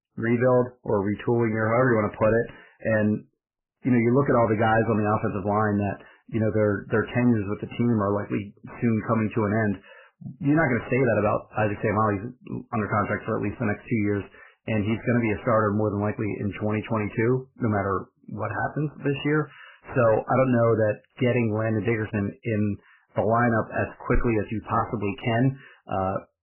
rebuild or retooling or however you want to put it. And, you know, you look at all the guys on the offensive line that you know, their their tenures with the team are likely soon coming to an end. You're not gonna say that about Isaac Samuel. he's under contract for at least the next two years, and he's gonna be a starter more than likely in twenty twenty two, no matter what happens this year. So I don't know that getting Landon Dickerson in the lineup as quickly as you possibly can, uh